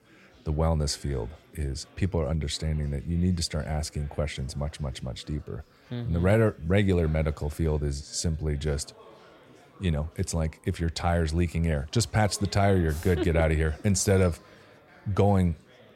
the wellness field is people are understanding that you need to start asking questions much much much deeper mm-hmm. and the re- regular medical field is simply just you know it's like if your tire's leaking air just patch the tire you're good get out of here instead of going